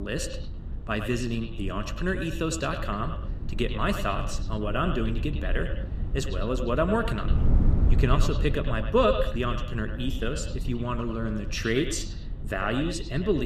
list by visiting theentrepreneurethos.com to get my thoughts on what I'm doing to get better as well as what I'm working on. You can also pick up my book, The Entrepreneur Ethos, if you want to learn the traits, values, and